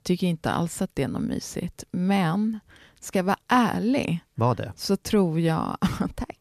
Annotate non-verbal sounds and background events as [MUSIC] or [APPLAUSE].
tycker inte alls att det är något mysigt. Men ska jag vara ärlig Var det. så tror jag... [LAUGHS] tack.